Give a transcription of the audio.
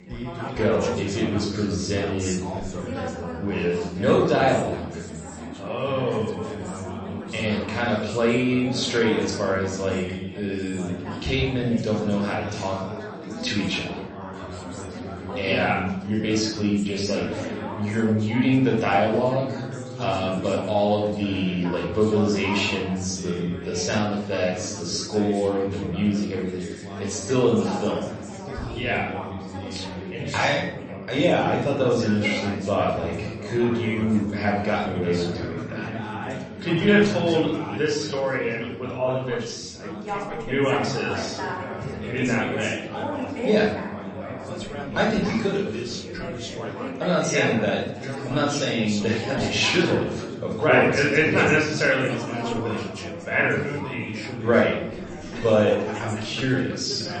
go if it was presented with no dialogue? Oh. And kind of played straight as far as like uh, cavemen don't know how to talk to each other. And you're basically just like, you're muting the dialogue uh but all of the like vocalizations the the sound effects the score the music everything it's still in the film yeah interesting I, yeah i thought that was an interesting thought like could you have gotten away with doing that could you have told this story and with all of its nuances in that way yeah i think you could have I'm not saying yeah. that. I'm not saying that they should have. Of course, right. it's, it's because, not necessarily. It would have been a better movie, right? But I'm curious.